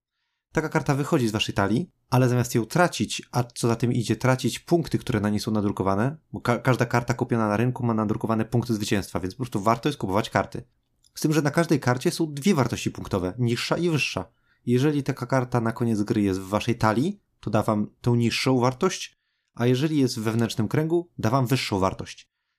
Taka karta wychodzi z waszej talii, ale zamiast jej tracić, a co za tym idzie, tracić punkty, które na niej są nadrukowane, bo ka- każda karta kupiona na rynku ma nadrukowane punkty zwycięstwa, więc po prostu warto jest kupować karty. Z tym, że na każdej karcie są dwie wartości punktowe: niższa i wyższa. Jeżeli taka karta na koniec gry jest w waszej talii, to da Wam tę niższą wartość, a jeżeli jest w wewnętrznym kręgu, da Wam wyższą wartość.